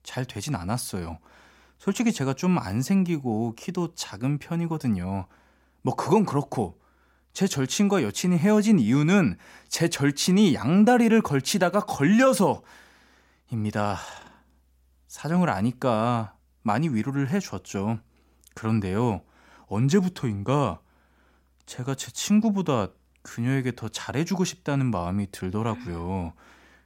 잘 되진 않았어요. 솔직히 제가 좀안 생기고 키도 작은 편이거든요. 뭐 그건 그렇고 제 절친과 여친이 헤어진 이유는 제 절친이 양다리를 걸치다가 걸려서입니다. 사정을 아니까 많이 위로를 해줬죠. 그런데요. 언제부터인가 제가 제 친구보다 그녀에게 더 잘해주고 싶다는 마음이 들더라고요.